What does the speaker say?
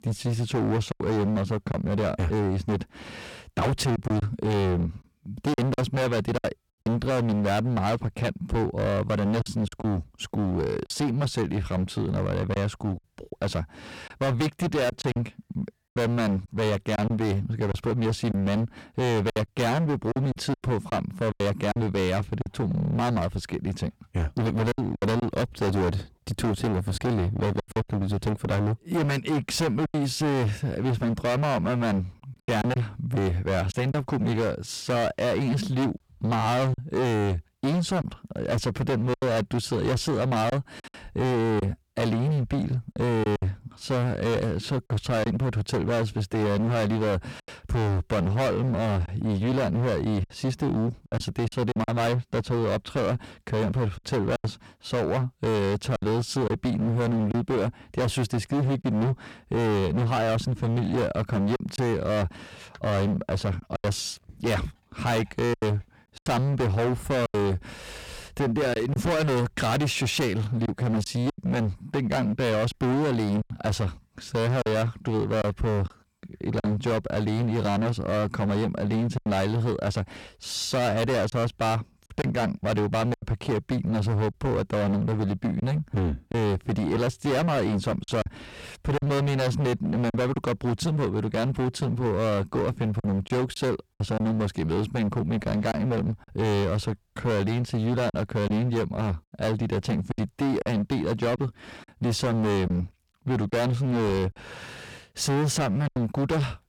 de sidste to uger så jeg hjemme, og så kom jeg der ja. øh, i sådan et dagtilbud. Øh, det endte også med at være det, der ændrede min verden meget på kant på, og hvordan jeg sådan skulle, skulle se mig selv i fremtiden, og hvordan, hvad jeg skulle bruge. Altså, hvor vigtigt det er at tænke, hvad, man, hvad jeg gerne vil, nu skal være mere at sige, men, øh, hvad jeg gerne vil bruge min tid på frem for, hvad jeg gerne vil være, for det er to meget, meget forskellige ting. Ja. Hvordan opdagede du, at de to ting var forskellige? Hvad forskellen blev du tænkt for dig nu? Jamen, eksempelvis, hvis man drømmer om, at man gerne vil være stand-up-komiker, så er ens liv, meget øh, ensomt. Altså på den måde, at du sidder jeg sidder meget øh, alene i en bil. Øh, så øh, så tager jeg ind på et hotelværelse, hvis det er, nu har jeg lige været på Bornholm og i Jylland her i sidste uge. Altså det, så er det meget mig, der tager ud og optræder, kører hjem på et hotelværelse, sover, øh, tager ved, sidder i bilen og hører nogle lydbøger. Jeg synes, det er skide hyggeligt nu. Øh, nu har jeg også en familie at komme hjem til, og, og, en, altså, og jeg yeah, har ikke... Øh, samme behov for øh, den der, nu får jeg noget gratis socialt liv, kan man sige, ikke? Men dengang, da jeg også boede alene, altså så havde jeg, du ved, været på et eller andet job alene i Randers og kommer hjem alene til en lejlighed, altså så er det altså også bare dengang var det jo bare med at parkere bilen, og så håbe på, at der var nogen, der ville i byen, ikke? Mm. Øh, Fordi ellers, det er meget ensomt, så på den måde mener jeg sådan lidt, Men hvad vil du godt bruge tiden på? Vil du gerne bruge tiden på at gå og finde på nogle jokes selv, og så er nogen måske med med en komiker en gang imellem, øh, og så køre alene til Jylland, og kører alene hjem, og alle de der ting, fordi det er en del af jobbet. Ligesom, øh, vil du gerne sådan øh, sidde sammen med nogle gutter,